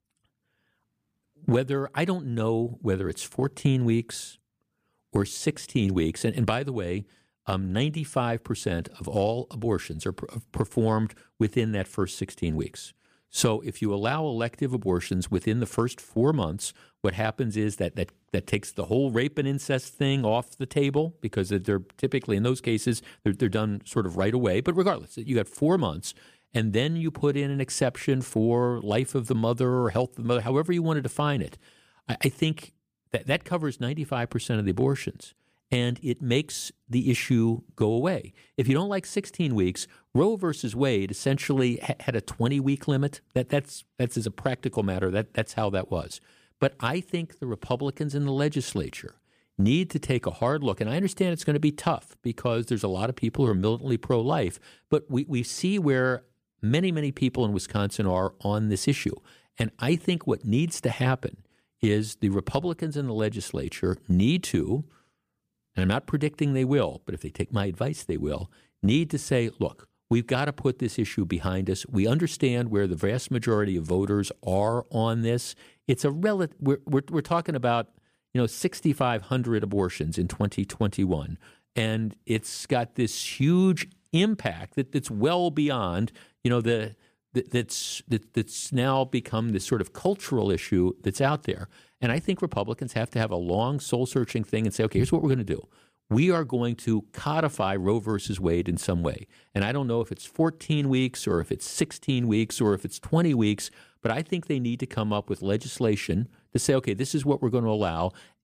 whether i don't know whether it's 14 weeks or 16 weeks and, and by the way um, 95% of all abortions are pre- performed within that first 16 weeks. so if you allow elective abortions within the first four months, what happens is that that, that takes the whole rape and incest thing off the table because they're typically in those cases, they're, they're done sort of right away. but regardless, you got four months and then you put in an exception for life of the mother or health of the mother, however you want to define it. i, I think that that covers 95% of the abortions. And it makes the issue go away. If you don't like 16 weeks, Roe versus Wade essentially ha- had a 20 week limit. That, that's that's as a practical matter. That, that's how that was. But I think the Republicans in the legislature need to take a hard look. And I understand it's going to be tough because there's a lot of people who are militantly pro-life, but we, we see where many, many people in Wisconsin are on this issue. And I think what needs to happen is the Republicans in the legislature need to, and I'm not predicting they will, but if they take my advice, they will need to say, "Look, we've got to put this issue behind us. We understand where the vast majority of voters are on this. It's a rel- we're, we're, we're talking about, you know, 6,500 abortions in 2021, and it's got this huge impact that, that's well beyond, you know, the that, that's that, that's now become this sort of cultural issue that's out there." And I think Republicans have to have a long soul searching thing and say, okay, here's what we're going to do. We are going to codify Roe versus Wade in some way. And I don't know if it's 14 weeks or if it's 16 weeks or if it's 20 weeks, but I think they need to come up with legislation. To say, okay, this is what we're going to allow,